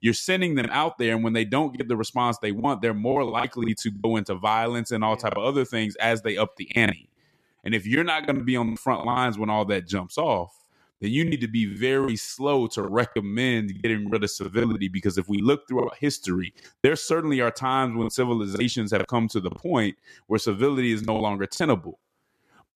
you're sending them out there and when they don't get the response they want they're more likely to go into violence and all type of other things as they up the ante and if you're not going to be on the front lines when all that jumps off then you need to be very slow to recommend getting rid of civility because if we look throughout history, there certainly are times when civilizations have come to the point where civility is no longer tenable.